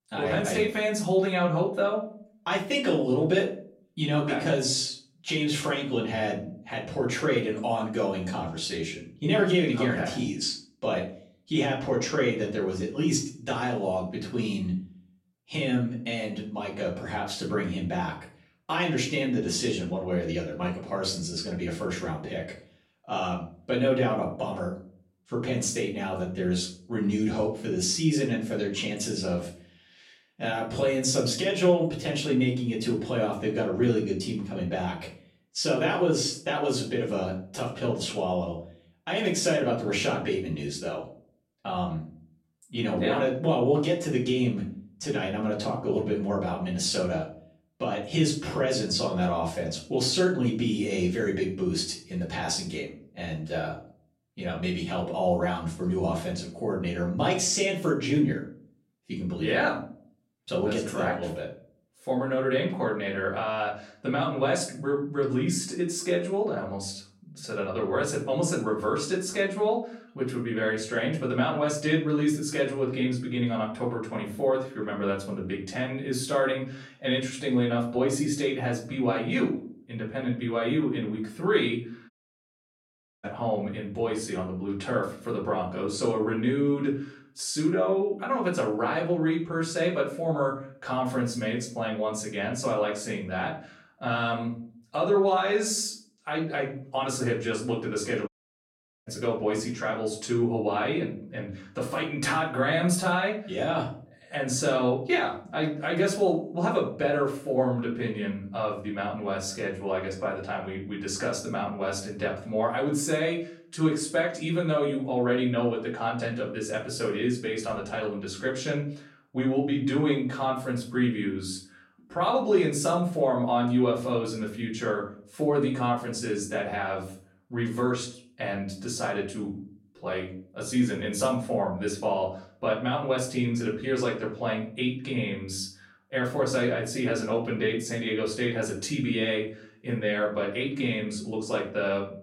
Were I, Penn I, State I, fans holding out hope, though? I think a little bit, you know, okay. because James Franklin had had portrayed an ongoing conversation. He never gave any guarantees, okay. but he had portrayed that there was at least dialogue between him and Micah perhaps to bring him back. I understand the decision one way or the other Micah Parsons is going to be a first round pick um, but no doubt a bummer for Penn State now that there's renewed hope for this season and for their chances of uh, playing some schedule potentially making it to a playoff they've got a really good team coming back so that was that was a bit of a tough pill to swallow. I am excited about the Rashad Bateman news though um, you know yeah. one of well we'll get to the game. Tonight, and I'm going to talk a little bit more about Minnesota, but his presence on that offense will certainly be a very big boost in the passing game, and uh, you know maybe help all around for new offensive coordinator Mike Sanford Jr. If you can believe, yeah. That. So we'll That's get to correct. that in a little bit. Former Notre Dame coordinator, uh, the Mountain West re- released its schedule. I almost said another word i said almost said reversed its schedule which would be very strange but the mountain west did release its schedule with games beginning on october 24th if you remember that's when the big ten is starting and interestingly enough boise state has byu independent byu in week three at home in boise on the blue turf for the broncos so a renewed pseudo i don't know if it's a rivalry per se but former conference mates playing once again so i like seeing that um, otherwise I, I honestly have just looked at the schedule about seconds ago. Boise travels to Hawaii and and the fight in Todd Graham's tie. Yeah, and so yeah, I I guess we'll we'll have a better formed opinion of the Mountain West schedule. I guess by the time we we discuss the Mountain West in depth more, I would say to expect, even though you already know what the content of this episode is based on the title and description, we will be doing conference previews probably in some form on ufos in the future for the conferences that have reversed and decided to play a season in some form this fall but mountain west teams it appears like they're playing eight games air force i, I see has an open date san diego state has a tba in there but eight games looks like the